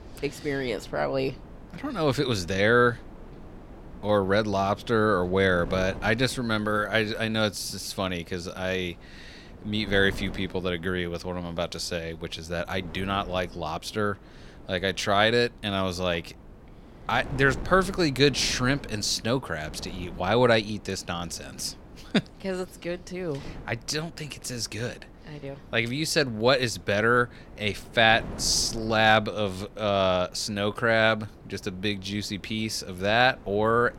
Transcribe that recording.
experienced, probably. I don't know if it was there or red lobster or where but i just remember i i know it's, it's funny cuz i meet very few people that agree with what i'm about to say which is that i do not like lobster like i tried it and i was like i there's perfectly good shrimp and snow crabs to eat why would i eat this nonsense cuz it's good too i don't think it's as good I do. Like if you said what is better, a fat slab of uh snow crab, just a big juicy piece of that or